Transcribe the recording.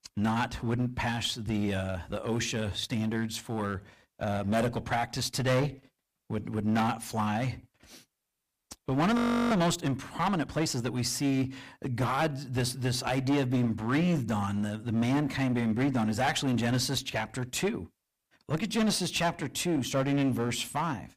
not wouldn't pass the, uh, the osha standards for uh, medical practice today would, would not fly but one of the most prominent places that we see god this, this idea of being breathed on the, the mankind being breathed on is actually in genesis chapter 2 look at genesis chapter 2 starting in verse 5